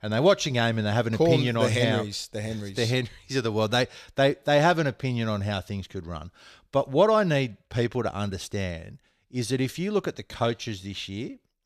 and they watch a game and they have an call opinion them on the how. Henrys, the Henrys. The Henrys of the world. They, they, they have an opinion on how things could run. But what I need people to understand is that if you look at the coaches this year,